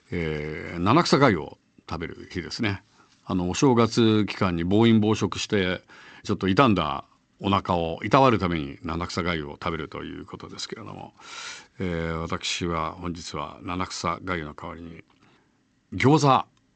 草貝油を食べる日ですねあのお正月期間に暴飲暴食してちょっと傷んだお腹をいたわるために七草貝油を食べるということですけれども、えー、私は本日は七草貝油の代わりに餃子